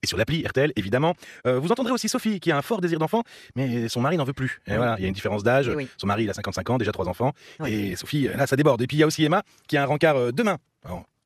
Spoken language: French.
et sur l'appli RTL, évidemment. Euh, vous entendrez aussi Sophie, qui a un fort désir d'enfant, mais son mari n'en veut plus. Oui. Il voilà, y a une différence d'âge. Oui. Son mari, il a 55 ans, déjà trois enfants. Oui. Et Sophie, euh, là, ça déborde. Et puis il y a aussi Emma qui a un rencard euh, demain. Alors,